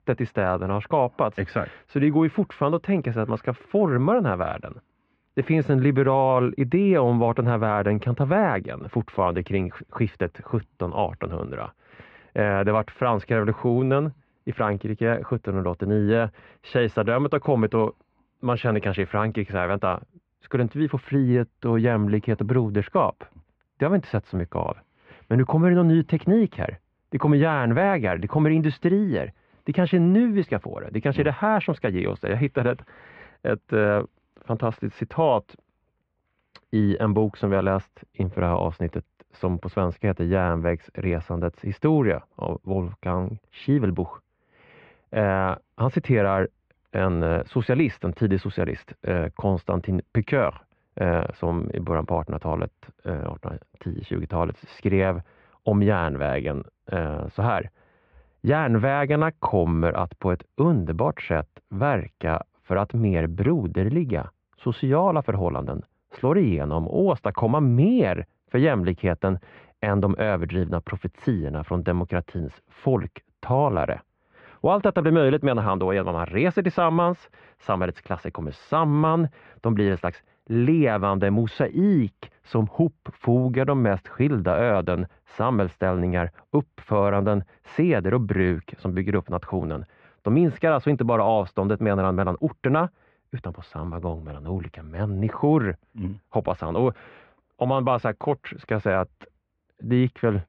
i städerna har skapats. Exakt. Så det går ju fortfarande att tänka sig att man ska forma den här världen. Det finns en liberal idé om vart den här världen kan ta vägen fortfarande kring skiftet 1700-1800. Det har varit franska revolutionen i Frankrike 1789. Kejsardömet har kommit och man känner kanske i Frankrike, så här, vänta, skulle inte vi få frihet och jämlikhet och broderskap? Det har vi inte sett så mycket av. Men nu kommer det någon ny teknik här. Det kommer järnvägar, det kommer industrier. Det kanske är nu vi ska få det. Det kanske mm. är det här som ska ge oss det. Jag hittade ett, ett eh, fantastiskt citat i en bok som vi har läst inför det här avsnittet som på svenska heter Järnvägsresandets historia av Wolfgang Schievelbuch. Eh, han citerar en socialist, en tidig socialist, Konstantin eh, Puceur, eh, som i början på 1800 talet eh, 10 20 talet skrev om järnvägen eh, så här. “Järnvägarna kommer att på ett underbart sätt verka för att mer broderliga, sociala förhållanden slår igenom och åstadkomma mer för jämlikheten än de överdrivna profetiorna från demokratins folktalare. Och Allt detta blir möjligt, menar han, då, genom att man reser tillsammans, samhällets klasser kommer samman, de blir en slags levande mosaik som hopfogar de mest skilda öden, samhällsställningar, uppföranden, seder och bruk som bygger upp nationen. De minskar alltså inte bara avståndet, menar han, mellan orterna, utan på samma gång mellan olika människor, mm. hoppas han. Och Om man bara så här kort ska säga att det gick väl